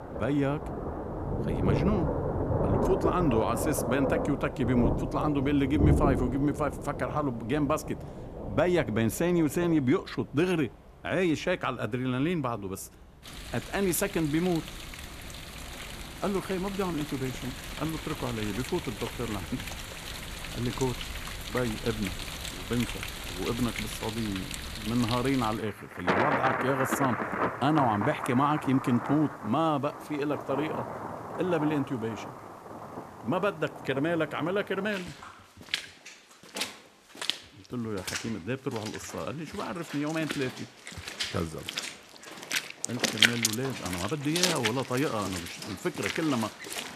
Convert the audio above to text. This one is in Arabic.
بيك خي مجنون قال له بفوت لعنده على اساس بين تكي وتكي بيموت بفوت لعنده بيقول لي مي فايف وجيف مي فايف بفكر حاله بجيم باسكت بيك بين ثانيه وثانيه بيقشط دغري عايش هيك على الادرينالين بعده بس ات اني سكند بيموت قال له خي ما بدي اعمل انتوبيشن قال له اتركه علي بفوت الدكتور لعندي قال لي كوتش بي ابنك وبنتك وابنك بالسعودية منهارين من على الآخر خي وضعك يا غصان أنا وعم بحكي معك يمكن تموت ما بق في لك طريقة إلا بالانتيوبيشن ما بدك كرمالك عملها كرماله قلت له يا حكيم قد بتروح القصة؟ قال لي شو بعرفني يومين ثلاثة كذب قلت كرمال الأولاد أنا ما بدي إياها ولا طايقها أنه بش... الفكرة كلها